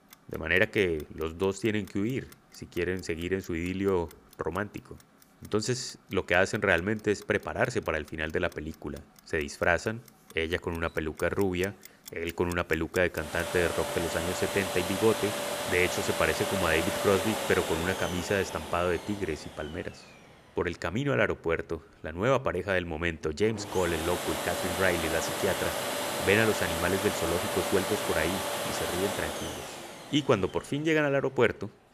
de manera que los dos tienen que huir. Si quieren seguir en su idilio romántico. Entonces, lo que hacen realmente es prepararse para el final de la película. Se disfrazan, ella con una peluca rubia, él con una peluca de cantante de rock de los años 70 y bigote. De hecho, se parece como a David Crosby, pero con una camisa de estampado de tigres y palmeras. Por el camino al aeropuerto, la nueva pareja del momento, James Cole, el loco y Catherine Riley, la psiquiatra, ven a los animales del zoológico sueltos por ahí y se ríen tranquilos. Y cuando por fin llegan al aeropuerto,